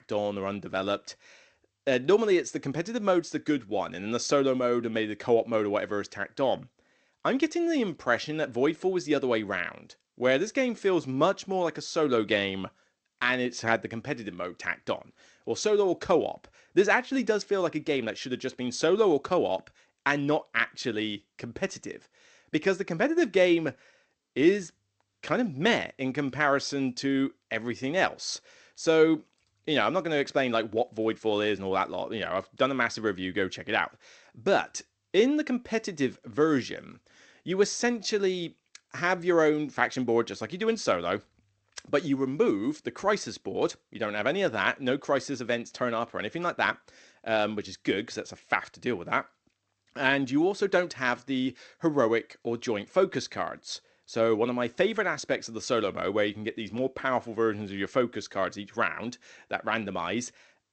on or undeveloped? Uh, normally, it's the competitive mode's the good one, and then the solo mode, and maybe the co op mode, or whatever, is tacked on. I'm getting the impression that Voidfall is the other way around, where this game feels much more like a solo game. And it's had the competitive mode tacked on, or solo or co op. This actually does feel like a game that should have just been solo or co op and not actually competitive. Because the competitive game is kind of meh in comparison to everything else. So, you know, I'm not going to explain like what Voidfall is and all that lot. You know, I've done a massive review, go check it out. But in the competitive version, you essentially have your own faction board just like you do in solo. But you remove the crisis board. You don't have any of that. No crisis events turn up or anything like that, um, which is good because that's a faff to deal with that. And you also don't have the heroic or joint focus cards. So, one of my favorite aspects of the solo mode where you can get these more powerful versions of your focus cards each round that randomize